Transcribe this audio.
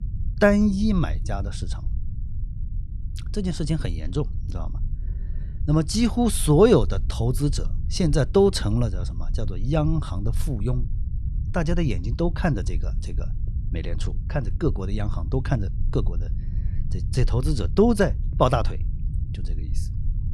单一买家的市场，这件事情很严重，你知道吗？那么几乎所有的投资者现在都成了叫什么叫做央行的附庸。大家的眼睛都看着这个，这个美联储，看着各国的央行，都看着各国的这这投资者都在抱大腿，就这个意思